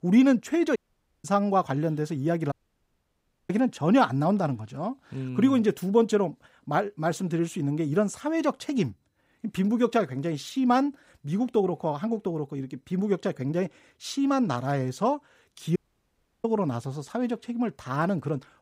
우리는 최저임금 인상과 관련돼서 이야기를 하면 이야기는 전혀 안 나온다는 거죠. 음. 그리고 이제 두 번째로 말, 말씀드릴 수 있는 게 이런 사회적 책임. 빈부격차가 굉장히 심한 미국도 그렇고 한국도 그렇고 이렇게 빈부격차가 굉장히 심한 나라에서 기업이 자발적으로 나서서 사회적 책임을 다하는 그런